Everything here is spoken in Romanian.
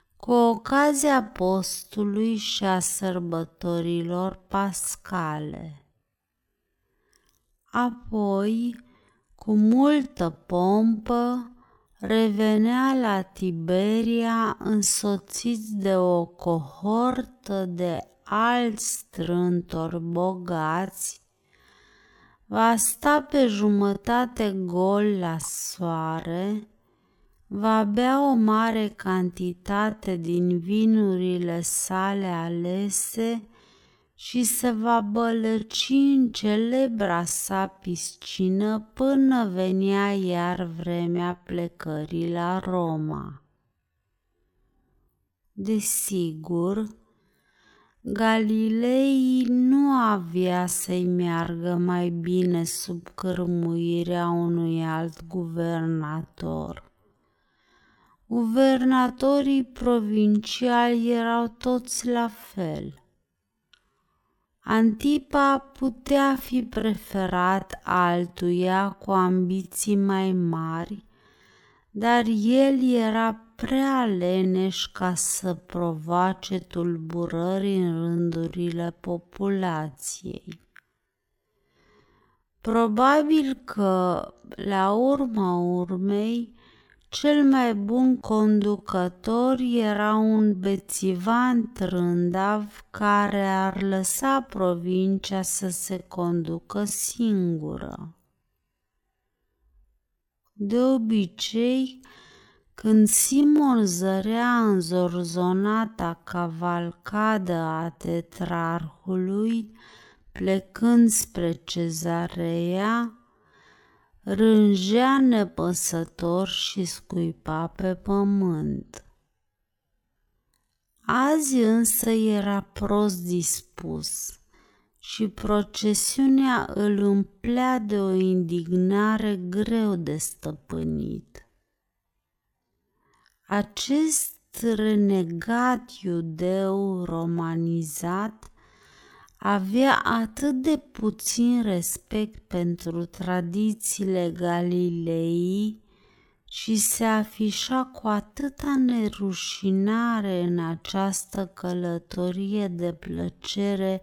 cu ocazia postului și a sărbătorilor pascale. Apoi, cu multă pompă, revenea la Tiberia însoțiți de o cohortă de alți strântori bogați, va sta pe jumătate gol la soare, va bea o mare cantitate din vinurile sale alese și se va bălăci în celebra sa piscină până venea iar vremea plecării la Roma. Desigur, Galilei nu avea să-i meargă mai bine sub cărmuirea unui alt guvernator. Guvernatorii provinciali erau toți la fel. Antipa putea fi preferat altuia cu ambiții mai mari, dar el era prea leneș ca să provoace tulburări în rândurile populației. Probabil că, la urma urmei, cel mai bun conducător era un bețivant rândav care ar lăsa provincia să se conducă singură. De obicei, când Simon zărea în zorzonata cavalcadă a tetrarhului, plecând spre cezarea, rângea nepăsător și scuipa pe pământ. Azi însă era prost dispus și procesiunea îl umplea de o indignare greu de stăpânit. Acest renegat iudeu romanizat avea atât de puțin respect pentru tradițiile Galilei și se afișa cu atâta nerușinare în această călătorie de plăcere